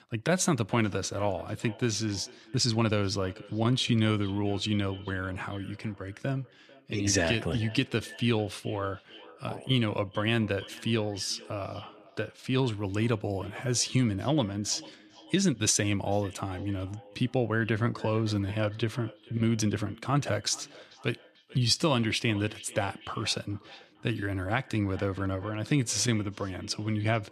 like, that's not the point of this at all. I think this is, this is one of those like, once you know the rules, you know where and how you can break them. And exactly. You get, you get the feel for, uh, you know, a brand that feels, uh, that feels relatable and has human elements, isn't the same all the time. You know, people wear different clothes and they have different moods in different contexts, but you still understand that it's that person that you're interacting with over and over. And I think it's the same with a brand. So when you have